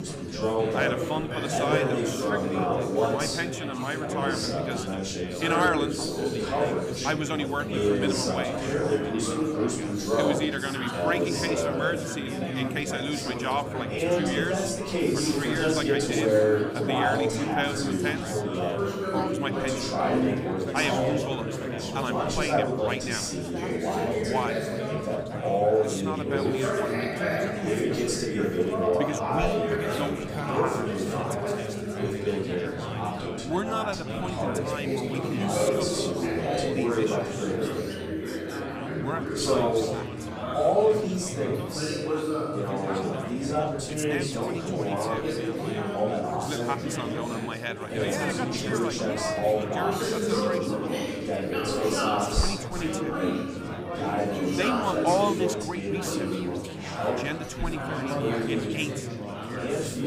I had a fund put aside that was strictly for my pension and my retirement because in Ireland, I was only working for minimum wage. it was either going to be breaking case of emergency in, in case I lose my job for like two years or three years like I did at the early 2010s or it was my pension. I have one bullet and I'm playing it right now. why? This is not about me. I want to make it a bigger point about you. Because we don't have the time. We're not at a point in time where we can discuss all these issues. We're at the time to act. It's now 2022. There's a little happy song going on in my head right now. Yeah, I got the year right. Yay, Jerry Field, that celebration. It's 2022. They want all this great reset and Agenda 2030 in eight years.